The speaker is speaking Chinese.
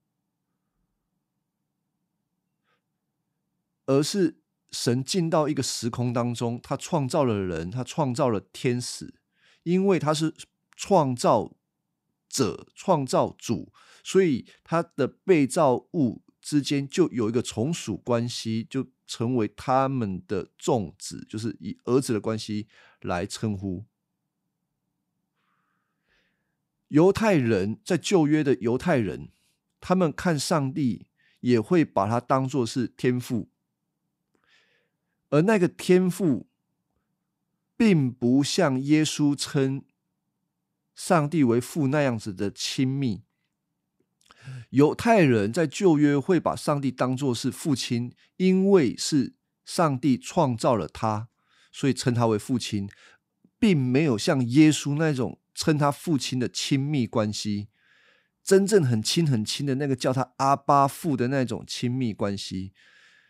，而是神进到一个时空当中，他创造了人，他创造了天使，因为他是创造者、创造主，所以他的被造物之间就有一个从属关系，就。成为他们的众子，就是以儿子的关系来称呼。犹太人在旧约的犹太人，他们看上帝也会把他当作是天父，而那个天父，并不像耶稣称上帝为父那样子的亲密。犹太人在旧约会把上帝当作是父亲，因为是上帝创造了他，所以称他为父亲，并没有像耶稣那种称他父亲的亲密关系，真正很亲很亲的那个叫他阿巴父的那种亲密关系